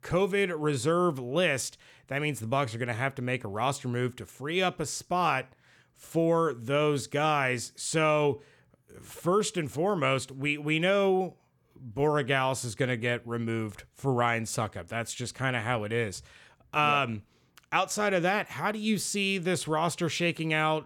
COVID reserve list, that means the bucks are going to have to make a roster move to free up a spot. For those guys. So, first and foremost, we, we know Borogalis is going to get removed for Ryan Suckup. That's just kind of how it is. Um, yeah. Outside of that, how do you see this roster shaking out